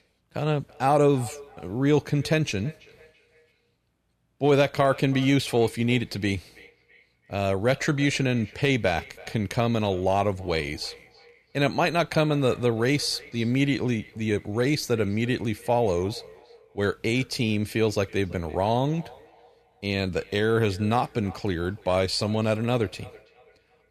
kind of out of real contention. Boy, that car can be useful if you need it to be. Uh, retribution and payback can come in a lot of ways. And it might not come in the, the race the, immediately, the race that immediately follows where a team feels like they've been wronged and the air has not been cleared by someone at another team.